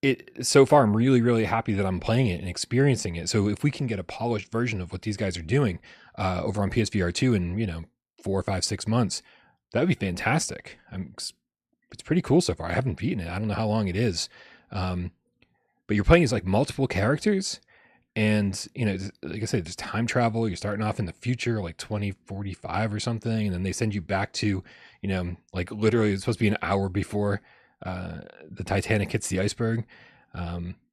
it, so far, I'm really, really happy that I'm playing it and experiencing it. So if we can get a polished version of what these guys are doing uh, over on PSVR 2 and, you know, Four or five, six months—that would be fantastic. I'm It's pretty cool so far. I haven't beaten it. I don't know how long it is, um, but you're playing as like multiple characters, and you know, it's, like I said, there's time travel. You're starting off in the future, like 2045 or something, and then they send you back to, you know, like literally it's supposed to be an hour before uh, the Titanic hits the iceberg, um,